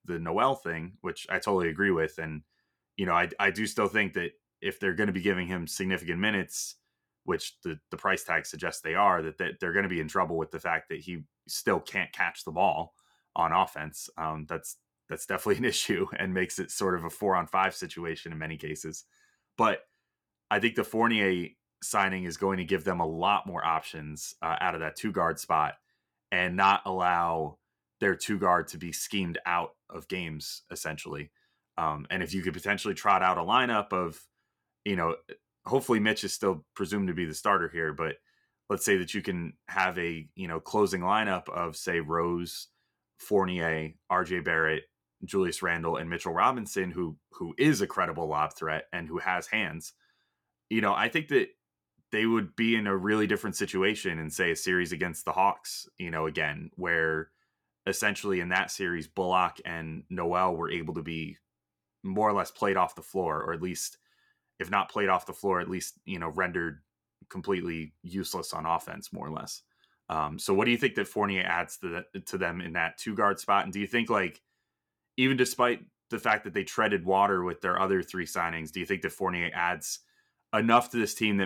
the Noel thing which I totally agree with and you know I, I do still think that if they're going to be giving him significant minutes which the the price tag suggests they are that they're going to be in trouble with the fact that he still can't catch the ball on offense um, that's that's definitely an issue and makes it sort of a 4 on 5 situation in many cases but I think the Fournier signing is going to give them a lot more options uh, out of that two guard spot and not allow their two guard to be schemed out of games essentially um, and if you could potentially trot out a lineup of you know hopefully mitch is still presumed to be the starter here but let's say that you can have a you know closing lineup of say rose fournier rj barrett julius randall and mitchell robinson who who is a credible lob threat and who has hands you know i think that they would be in a really different situation in say a series against the Hawks, you know, again, where essentially in that series Bullock and Noel were able to be more or less played off the floor, or at least if not played off the floor, at least you know rendered completely useless on offense, more or less. Um, so, what do you think that Fournier adds to the, to them in that two guard spot? And do you think like even despite the fact that they treaded water with their other three signings, do you think that Fournier adds? Enough to this team